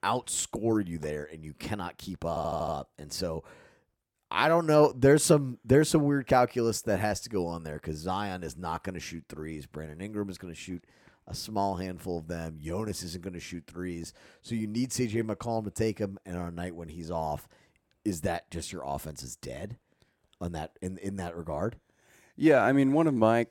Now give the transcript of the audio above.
outscore you there and you cannot keep up. And so I don't know. There's some there's some weird calculus that has to go on there because Zion is not going to shoot threes. Brandon Ingram is going to shoot a small handful of them. Jonas isn't going to shoot threes. So you need CJ McCollum to take him and on a night when he's off, is that just your offense is dead on that in, in that regard? Yeah, I mean, one of my